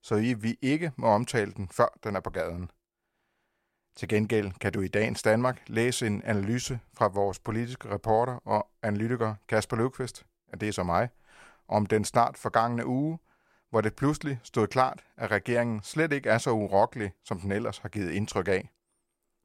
så vi ikke må omtale den, før den er på gaden. Til gengæld kan du i dagens Danmark læse en analyse fra vores politiske reporter og analytiker Kasper af Det er så mig. Om den start forgangne uge, hvor det pludselig stod klart, at regeringen slet ikke er så urokkelig, som den ellers har givet indtryk af.